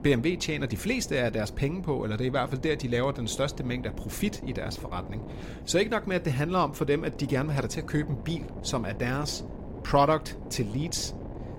BMW tjener de fleste af deres penge på, eller det er i hvert fald der, de laver den største mængde af profit i deres forretning. Så ikke nok med, at det handler om for dem, at de gerne vil have dig til at købe en bil, som er deres product til leads,